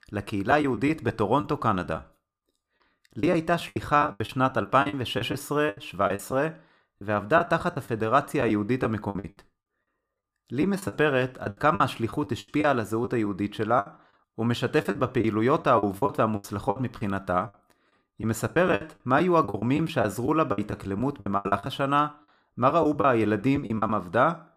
לקהילה היהודית בטורונטו-קנדה. לי הייתה שליחה בשנת 2016-2017 ועבדה תחת הפדרציה היהודית המקומית. לי מספרת עד כמה השליחות השפיעה על הזהות היהודית שלה, ומשתפת בפעילויות האהובות והמוצלחות מבחינתה. היא מספרת מה היו הגורמים שעזרו לה בהתאקלמות במהלך השנה, מה ראו בה הילדים עמם עבדה,